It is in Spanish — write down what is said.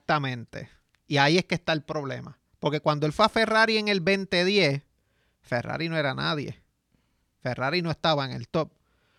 Y ahí es que está el problema. Porque cuando él fue a Ferrari en el 2010, Ferrari no era nadie. Ferrari no estaba en el top.